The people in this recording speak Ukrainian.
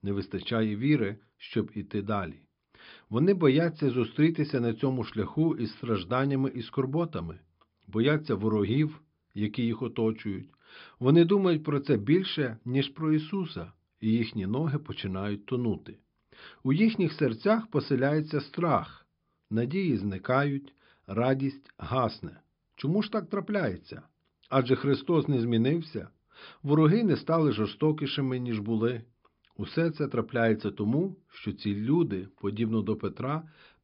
не вистачає віри, щоб іти далі. Вони бояться зустрітися на цьому шляху із стражданнями і скорботами, бояться ворогів, які їх оточують. Вони думають про це більше, ніж про Ісуса, і їхні ноги починають тонути. У їхніх серцях поселяється страх. Надії зникають, радість гасне. Чому ж так трапляється? Адже Христос не змінився, вороги не стали жорстокішими, ніж були. Усе це трапляється тому, що ці люди, подібно до Петра,